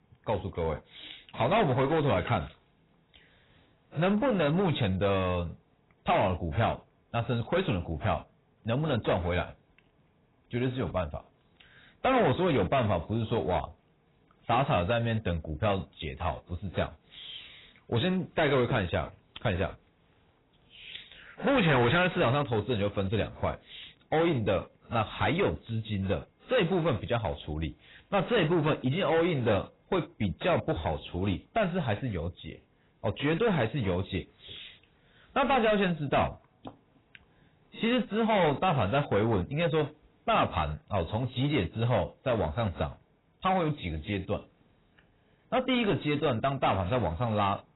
告诉各位。好，那我们回过头来看，能不能目前的套牢的股票，那甚至亏损的股票，能不能赚回来？绝对是有办法。当然，我说的有办法，不是说哇傻傻的在那边等股票解套，不是这样。我先带各位看一下，看一下。目前，我现在市场上投资人就分这两块。all in 的那还有资金的这一部分比较好处理，那这一部分已经 all in 的会比较不好处理，但是还是有解哦，绝对还是有解。那大家要先知道，其实之后大盘在回稳，应该说大盘哦从极点之后再往上涨，它会有几个阶段。那第一个阶段，当大盘在往上拉